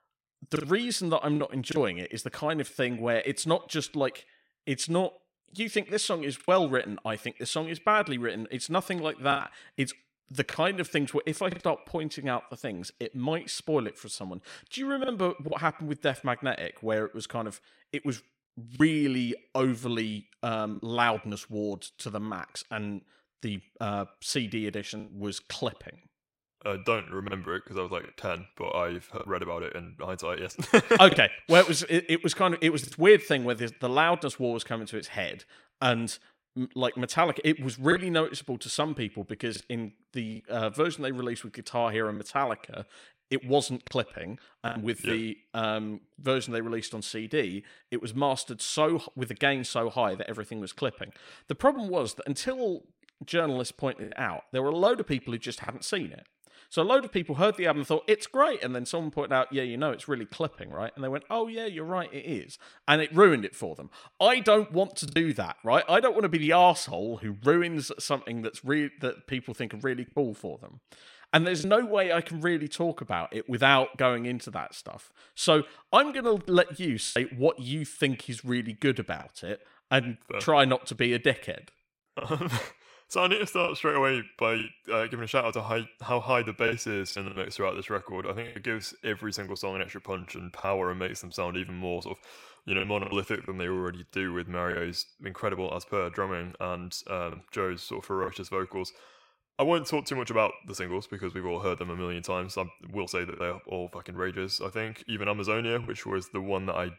the reason that I'm not enjoying it is the kind of thing where it's not just like it's not. You think this song is well written? I think this song is badly written. It's nothing like that. It's the kind of things where if I start pointing out the things, it might spoil it for someone. Do you remember what happened with *Death Magnetic*, where it was kind of it was really overly um loudness warred to the max, and the uh, CD edition was clipping. I don't remember it because I was like ten, but I've read about it in hindsight. Yes. okay. Where it was. It, it was kind of. It was this weird thing where this, the loudness war was coming to its head, and. Like Metallica, it was really noticeable to some people because in the uh, version they released with guitar here and Metallica, it wasn't clipping, and with yep. the um, version they released on CD, it was mastered so with a gain so high that everything was clipping. The problem was that until journalists pointed it out. there were a load of people who just hadn't seen it. so a load of people heard the ad and thought it's great and then someone pointed out, yeah, you know, it's really clipping, right? and they went, oh, yeah, you're right, it is. and it ruined it for them. i don't want to do that, right? i don't want to be the asshole who ruins something that's re- that people think are really cool for them. and there's no way i can really talk about it without going into that stuff. so i'm going to let you say what you think is really good about it and sure. try not to be a dickhead. So I need to start straight away by uh, giving a shout-out to hi- how high the bass is in the mix throughout this record. I think it gives every single song an extra punch and power and makes them sound even more sort of, you know, monolithic than they already do with Mario's incredible as per drumming and um, Joe's sort of ferocious vocals. I won't talk too much about the singles because we've all heard them a million times. I will say that they're all fucking rages, I think. Even Amazonia, which was the one that I